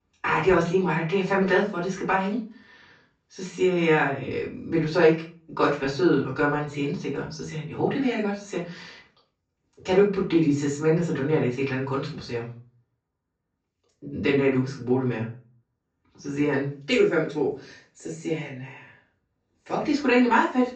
Ah. det er også lige meget. Det er jeg fandme glad for. Det skal bare hænge. Så siger jeg, vil du så ikke godt være sød og gøre mig en tjeneste, Så siger han, jo, det vil jeg da godt. Så siger jeg. Kan du ikke putte det til dit de så donere det til et eller andet kunstmuseum? Den dag, du ikke skal bruge det mere. Så siger han, det kunne du fandme tro. Så siger han, fuck, det er sku da egentlig meget fedt.